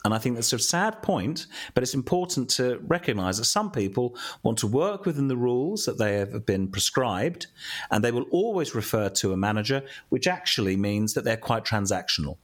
And I think that's a sad point, but it's important to recognize that some people want to work within the rules that they have been prescribed, and they will always refer to a manager, which actually means that they're quite transactional.